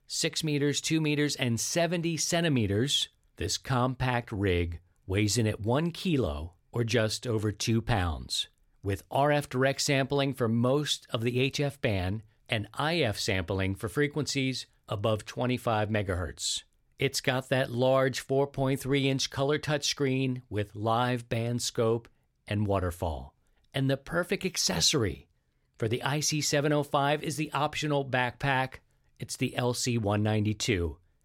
6 meters, 2 meters, and 70 centimeters. This compact rig weighs in at 1 kilo or just over 2 pounds, with RF direct sampling for most of the HF band and IF sampling for frequencies above 25 megahertz it's got that large 4.3 inch color touchscreen with live band scope and waterfall and the perfect accessory for the ic705 is the optional backpack it's the lc192